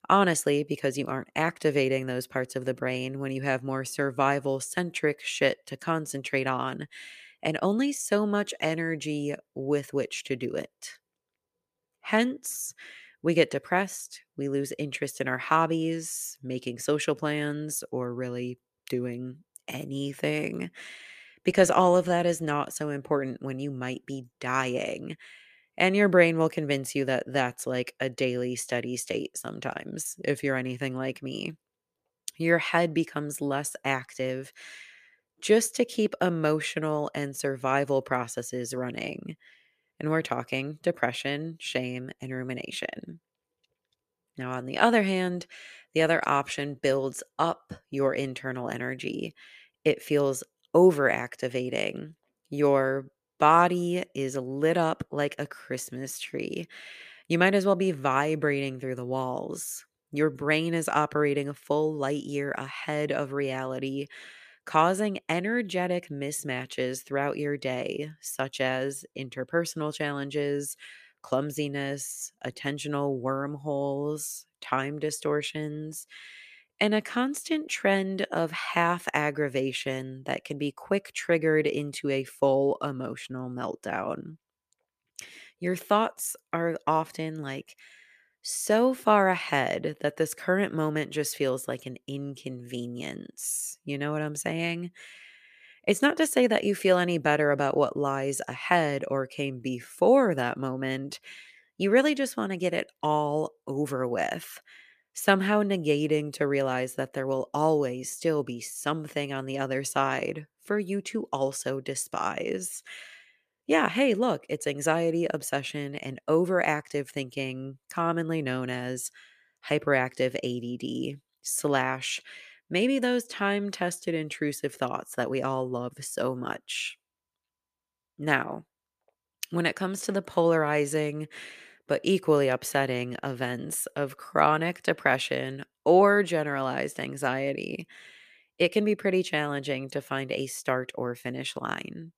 Honestly, because you aren't activating those parts of the brain when you have more survival centric shit to concentrate on and only so much energy with which to do it hence we get depressed we lose interest in our hobbies making social plans or really doing anything because all of that is not so important when you might be dying and your brain will convince you that that's like a daily study state sometimes if you're anything like me your head becomes less active just to keep emotional and survival processes running. And we're talking depression, shame, and rumination. Now, on the other hand, the other option builds up your internal energy. It feels overactivating. Your body is lit up like a Christmas tree. You might as well be vibrating through the walls. Your brain is operating a full light year ahead of reality. Causing energetic mismatches throughout your day, such as interpersonal challenges, clumsiness, attentional wormholes, time distortions, and a constant trend of half aggravation that can be quick triggered into a full emotional meltdown. Your thoughts are often like, so far ahead that this current moment just feels like an inconvenience. You know what I'm saying? It's not to say that you feel any better about what lies ahead or came before that moment. You really just want to get it all over with. Somehow, negating to realize that there will always still be something on the other side for you to also despise. Yeah, hey, look, it's anxiety, obsession, and overactive thinking, commonly known as hyperactive ADD, slash maybe those time tested intrusive thoughts that we all love so much. Now, when it comes to the polarizing but equally upsetting events of chronic depression or generalized anxiety, it can be pretty challenging to find a start or finish line.